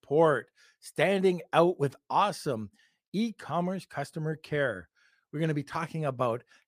standing out with awesome e-commerce customer care. We're going to be talking about